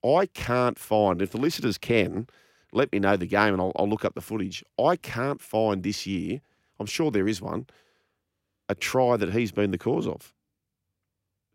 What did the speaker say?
I can't find. If the listeners can, let me know the game and I'll, I'll look up the footage. I can't find this year. I'm sure there is one. A try that he's been the cause of.